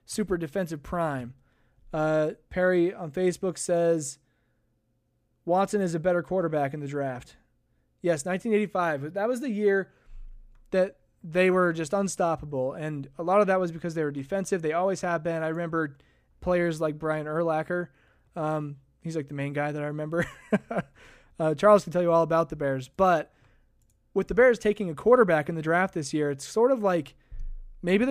super defensive prime. Uh, Perry on Facebook says Watson is a better quarterback in the draft. Yes, 1985. That was the year that. They were just unstoppable. And a lot of that was because they were defensive. They always have been. I remember players like Brian Erlacher. Um, he's like the main guy that I remember. uh, Charles can tell you all about the Bears. But with the Bears taking a quarterback in the draft this year, it's sort of like maybe